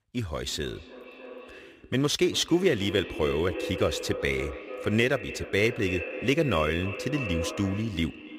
i højsæde. Men måske skulle vi alligevel prøve at kigge os tilbage. For netop i tilbageblikket ligger nøglen til det livsdugelige liv,